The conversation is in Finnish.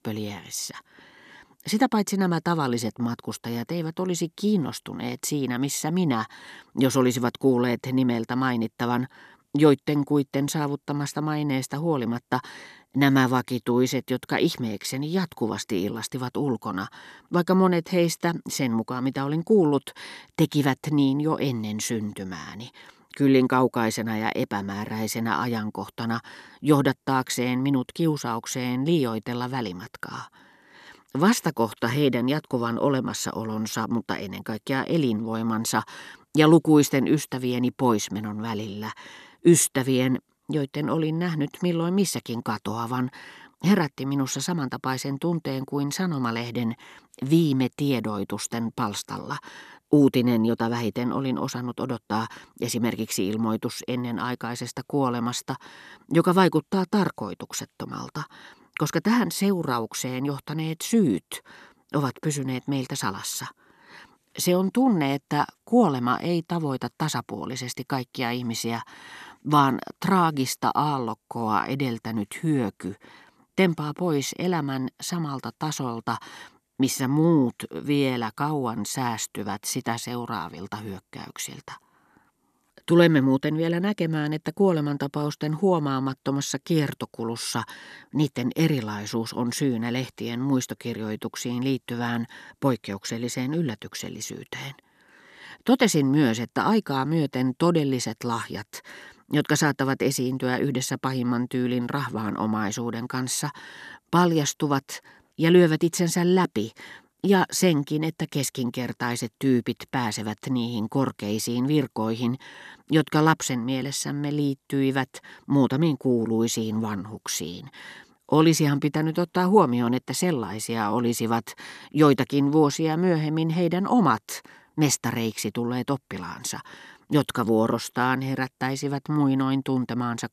Sitä paitsi nämä tavalliset matkustajat eivät olisi kiinnostuneet siinä, missä minä, jos olisivat kuulleet nimeltä mainittavan, joiden kuitenkin saavuttamasta maineesta huolimatta nämä vakituiset, jotka ihmeekseni jatkuvasti illastivat ulkona, vaikka monet heistä sen mukaan, mitä olin kuullut, tekivät niin jo ennen syntymääni, kyllin kaukaisena ja epämääräisenä ajankohtana, johdattaakseen minut kiusaukseen liioitella välimatkaa. Vastakohta heidän jatkuvan olemassaolonsa, mutta ennen kaikkea elinvoimansa ja lukuisten ystävieni poismenon välillä. Ystävien, joiden olin nähnyt milloin missäkin katoavan, herätti minussa samantapaisen tunteen kuin sanomalehden viime tiedoitusten palstalla. Uutinen, jota vähiten olin osannut odottaa, esimerkiksi ilmoitus ennen aikaisesta kuolemasta, joka vaikuttaa tarkoituksettomalta koska tähän seuraukseen johtaneet syyt ovat pysyneet meiltä salassa. Se on tunne, että kuolema ei tavoita tasapuolisesti kaikkia ihmisiä, vaan traagista aallokkoa edeltänyt hyöky tempaa pois elämän samalta tasolta, missä muut vielä kauan säästyvät sitä seuraavilta hyökkäyksiltä. Tulemme muuten vielä näkemään, että kuolemantapausten huomaamattomassa kiertokulussa niiden erilaisuus on syynä lehtien muistokirjoituksiin liittyvään poikkeukselliseen yllätyksellisyyteen. Totesin myös, että aikaa myöten todelliset lahjat, jotka saattavat esiintyä yhdessä pahimman tyylin rahvaan omaisuuden kanssa, paljastuvat ja lyövät itsensä läpi. Ja senkin, että keskinkertaiset tyypit pääsevät niihin korkeisiin virkoihin, jotka lapsen mielessämme liittyivät muutamiin kuuluisiin vanhuksiin. Olisihan pitänyt ottaa huomioon, että sellaisia olisivat joitakin vuosia myöhemmin heidän omat mestareiksi tulleet oppilaansa, jotka vuorostaan herättäisivät muinoin tuntemaansa